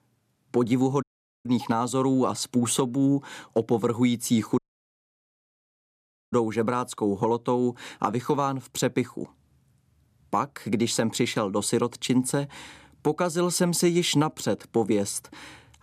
Podivuhodných názorů a způsobů, opovrhující chudou žebráckou holotou a vychován v přepichu, pak, když jsem přišel do Syrotčince, pokazil jsem si již napřed pověst,